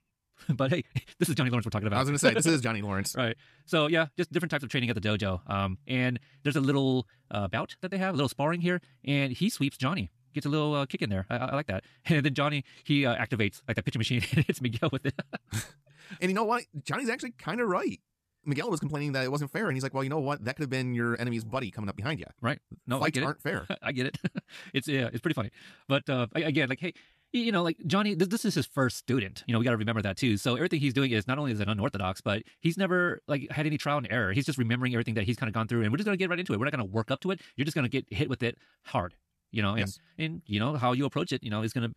but hey, this is Johnny Lawrence we're talking about. I was going to say, this is Johnny Lawrence. Right so yeah just different types of training at the dojo Um and there's a little uh, bout that they have a little sparring here and he sweeps johnny gets a little uh, kick in there I-, I-, I like that and then johnny he uh, activates like that pitching machine and hits miguel with it and you know what johnny's actually kind of right Miguel was complaining that it wasn't fair, and he's like, "Well, you know what? That could have been your enemy's buddy coming up behind you." Right? No, Fights I get it. Aren't fair? I get it. it's yeah, it's pretty funny. But uh, I, again, like, hey you know like johnny this this is his first student, you know we gotta remember that too, so everything he's doing is not only is it unorthodox but he's never like had any trial and error. he's just remembering everything that he's kind of gone through, and we're just gonna get right into it. We're not gonna work up to it, you're just gonna get hit with it hard, you know and yes. and you know how you approach it you know is gonna